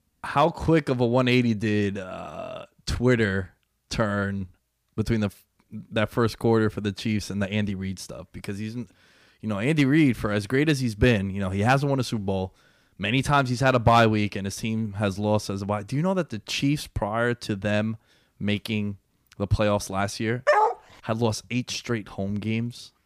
how quick of a 180 did uh, Twitter turn between the that first quarter for the Chiefs and the Andy Reid stuff? Because he's, you know, Andy Reid for as great as he's been, you know, he hasn't won a Super Bowl. Many times he's had a bye week, and his team has lost as a bye. Do you know that the Chiefs prior to them making the playoffs last year? Had lost eight straight home games